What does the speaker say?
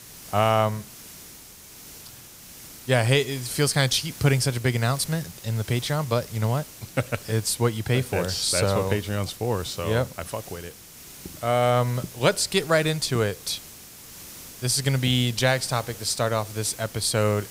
Um, yeah, hey, it feels kind of cheap putting such a big announcement in the Patreon, but you know what? it's what you pay for. That's, that's so. what Patreon's for. So yep. I fuck with it. Um, let's get right into it. This is going to be Jack's topic to start off this episode,